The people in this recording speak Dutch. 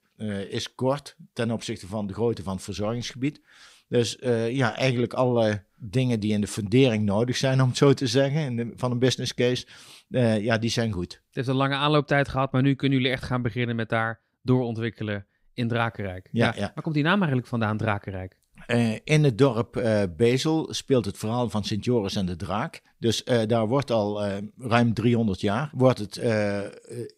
uh, is kort ten opzichte van de grootte van het verzorgingsgebied. Dus uh, ja eigenlijk alle dingen die in de fundering nodig zijn, om het zo te zeggen, de, van een business case, uh, ja die zijn goed. Het heeft een lange aanlooptijd gehad, maar nu kunnen jullie echt gaan beginnen met daar doorontwikkelen in Drakenrijk. Ja, ja. Ja. Waar komt die naam eigenlijk vandaan, Drakenrijk? Uh, in het dorp uh, Bezel speelt het verhaal van Sint-Joris en de Draak. Dus uh, daar wordt al uh, ruim 300 jaar, wordt het, uh,